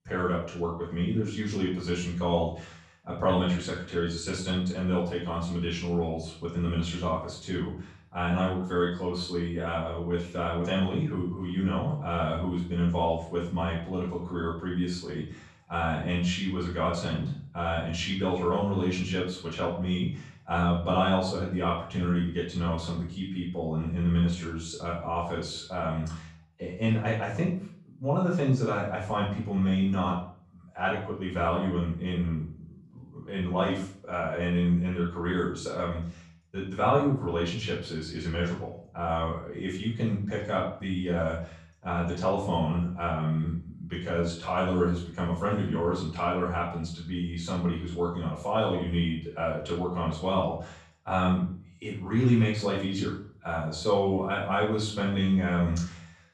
paired up to work with me. There's usually a position called a parliamentary secretary's assistant, and they'll take on some additional roles within the minister's office too. Uh, and I work very closely uh, with uh, with Emily, who, who you know, uh, who's been involved with my political career previously. Uh, and she was a godsend, uh, and she built her own relationships, which helped me. Uh, but I also had the opportunity to get to know some of the key people in, in the minister's uh, office. Um, and I, I, think one of the things that I, I find people may not adequately value in, in, in life, uh, and in, in their careers, um, that the value of relationships is, is immeasurable. Uh, if you can pick up the, uh, uh, the telephone um, because Tyler has become a friend of yours, and Tyler happens to be somebody who's working on a file you need uh, to work on as well. Um, it really makes life easier. Uh, so I, I was spending um,